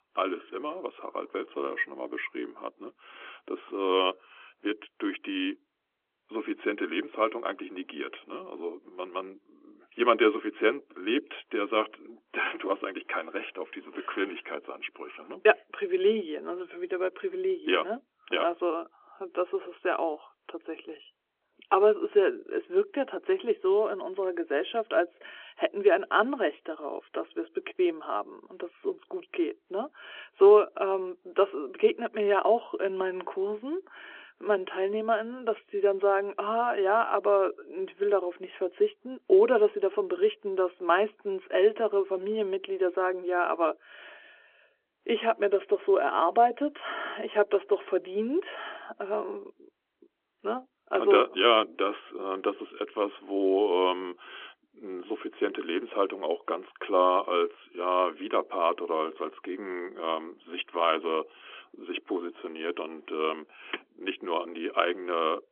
alles immer, was Harald Welzer ja schon immer beschrieben hat, ne, das äh, wird durch die suffiziente Lebenshaltung eigentlich negiert. Ne? Also man, man, jemand, der suffizient lebt, der sagt, du hast eigentlich kein Recht auf diese Bequemlichkeitsansprüche. Ne? Ja, Privilegien, also für Wieder bei Privilegien, ja. Ne? ja. Also, das ist es ja auch tatsächlich. Aber es, ist ja, es wirkt ja tatsächlich so in unserer Gesellschaft, als hätten wir ein Anrecht darauf, dass wir es bequem haben und dass es uns gut geht. Ne? So, ähm, das begegnet mir ja auch in meinen Kursen meinen TeilnehmerInnen, dass die dann sagen, ah, ja, aber ich will darauf nicht verzichten. Oder dass sie davon berichten, dass meistens ältere Familienmitglieder sagen, ja, aber ich habe mir das doch so erarbeitet, ich habe das doch verdient. Ähm, ne? Also da, ja, das, das ist etwas, wo eine ähm, suffiziente Lebenshaltung auch ganz klar als ja, Widerpart oder als, als Gegensichtweise sich positioniert und ähm, nicht nur an die eigene